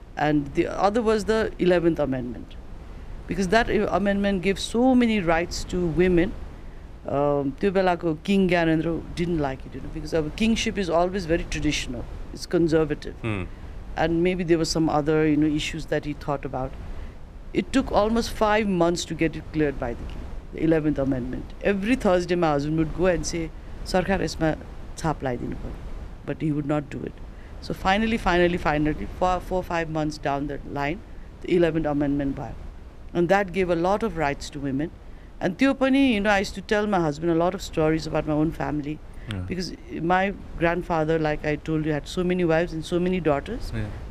And the other was the 11th Amendment. Because that amendment gave so many rights to women. King um, Gyanendra didn't like it, you know, because our kingship is always very traditional. It's conservative. Mm. And maybe there were some other you know, issues that he thought about. It took almost five months to get it cleared by the king, the eleventh amendment. Every Thursday my husband would go and say, Sarkar Isma, But he would not do it. So finally, finally, finally, four, four five months down the line, the Eleventh Amendment by. And that gave a lot of rights to women. And Theopani, you know, I used to tell my husband a lot of stories about my own family. Yeah. Because my grandfather, like I told you, had so many wives and so many daughters.